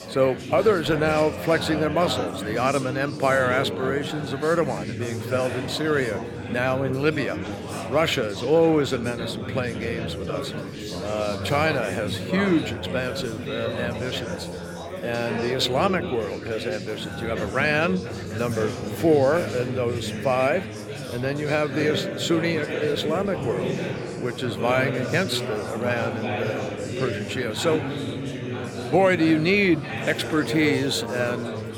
So others are now flexing their muscles. The Ottoman Empire aspirations of Erdogan are being felled in Syria, now in Libya russia is always a menace in playing games with us. Uh, china has huge expansive uh, ambitions, and the islamic world has ambitions. you have iran, number four, and those five, and then you have the sunni islamic world, which is vying against the iran and the persian shia. so, boy, do you need expertise and